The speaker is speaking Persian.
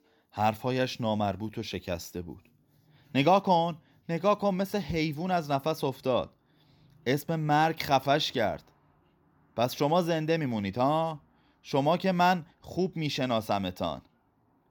حرفهایش نامربوط و شکسته بود نگاه کن نگاه کن مثل حیوان از نفس افتاد اسم مرگ خفش کرد پس شما زنده میمونید ها شما که من خوب میشناسمتان